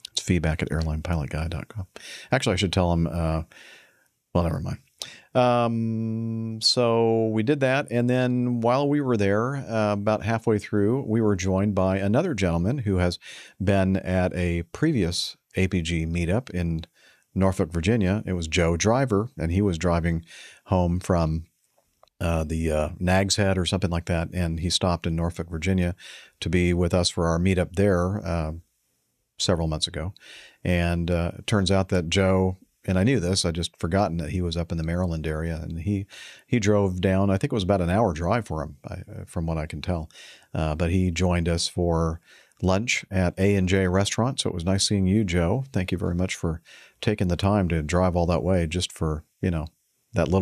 it's feedback at com. actually i should tell them, uh well never mind um so we did that and then while we were there uh, about halfway through we were joined by another gentleman who has been at a previous APG meetup in Norfolk Virginia it was Joe Driver and he was driving home from uh the uh, Nag's Head or something like that and he stopped in Norfolk Virginia to be with us for our meetup there uh, several months ago and uh, it turns out that Joe and I knew this. I just forgotten that he was up in the Maryland area, and he he drove down. I think it was about an hour drive for him, I, from what I can tell. Uh, but he joined us for lunch at A and J restaurant. So it was nice seeing you, Joe. Thank you very much for taking the time to drive all that way just for you know that